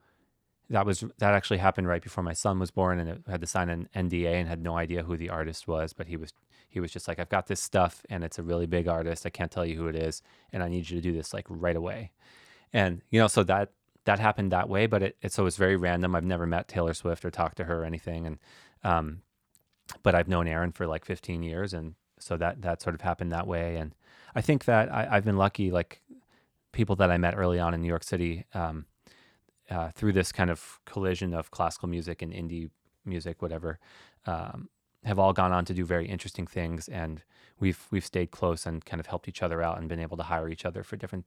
that was, that actually happened right before my son was born and it, I had to sign an NDA and had no idea who the artist was, but he was, he was just like, I've got this stuff and it's a really big artist. I can't tell you who it is. And I need you to do this like right away. And, you know, so that, that happened that way, but it, so it was very random. I've never met Taylor Swift or talked to her or anything. And, um, but I've known Aaron for like 15 years and, so that that sort of happened that way, and I think that I, I've been lucky. Like people that I met early on in New York City um, uh, through this kind of collision of classical music and indie music, whatever, um, have all gone on to do very interesting things, and we've we've stayed close and kind of helped each other out and been able to hire each other for different